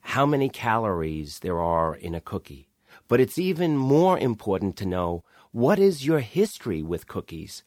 how many calories there are in a cookie, but it's even more important to know what is your history with cookies.